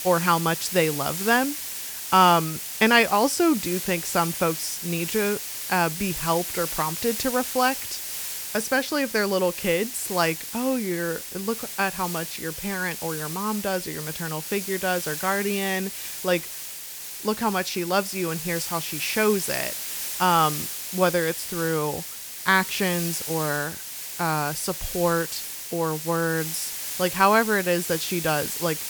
or how much they love them um, and i also do think some folks need to uh, be helped or prompted to reflect, especially if they're little kids like oh you're look at how much your parent or your mom does or your maternal figure does or guardian, like look how much she loves you, and here's how she shows it, um whether it's through actions or uh support or words, like however it is that she does, like